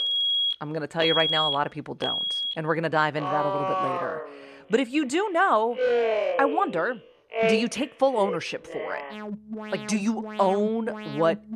I'm gonna tell you right now, a lot of people don't. And we're gonna dive into that a little bit later. But if you do know, I wonder do you take full ownership for it? Like, do you own what